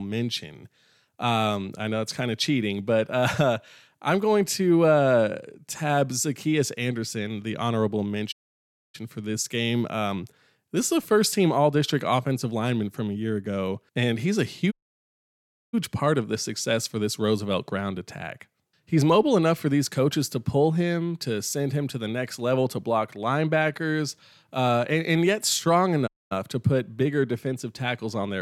mention. Um, I know it's kind of cheating, but uh, I'm going to uh, tab Zacchaeus Anderson, the honorable mention for this game. Um, this is a first team all district offensive lineman from a year ago, and he's a huge part of the success for this Roosevelt ground attack. He's mobile enough for these coaches to pull him, to send him to the next level to block linebackers, uh, and, and yet strong enough to put bigger defensive tackles on